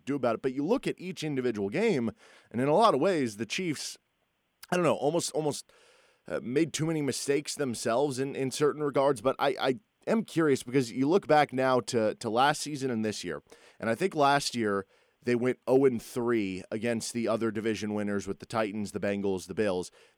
to do about it? But you look at each individual game, and in a lot of ways, the Chiefs I don't know, almost almost uh, made too many mistakes themselves in, in certain regards. But I, I am curious because you look back now to, to last season and this year. And I think last year they went 0 3 against the other division winners with the Titans, the Bengals, the Bills.